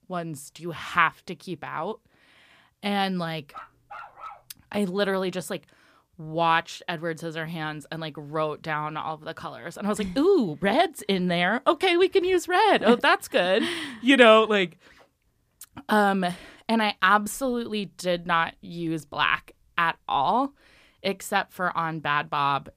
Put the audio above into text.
ones do you have to keep out, and like I literally just like watched Edward's hands and like wrote down all of the colors and I was like, ooh, reds in there. Okay, we can use red. Oh, that's good. You know, like um. And I absolutely did not use black at all, except for on Bad Bob